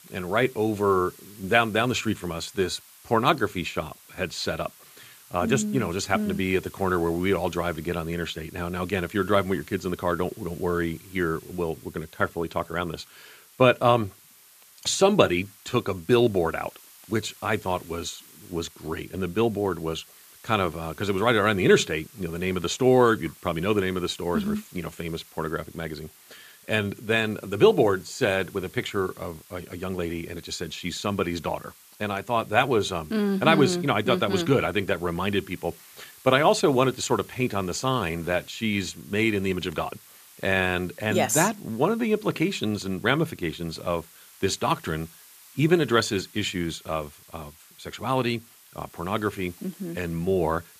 and right over down down the street from us, this pornography shop had set up. Uh, just you know, just happened yeah. to be at the corner where we all drive to get on the interstate. Now, now, again, if you're driving with your kids in the car, don't don't worry. Here, we'll we're going to carefully talk around this. But um, somebody took a billboard out, which I thought was was great. And the billboard was kind of because uh, it was right around the interstate. You know, the name of the store. You'd probably know the name of the store. It's a mm-hmm. you know famous pornographic magazine and then the billboard said with a picture of a, a young lady and it just said she's somebody's daughter and i thought that was um, mm-hmm. and i was you know i thought mm-hmm. that was good i think that reminded people but i also wanted to sort of paint on the sign that she's made in the image of god and and yes. that one of the implications and ramifications of this doctrine even addresses issues of of sexuality uh, pornography mm-hmm. and more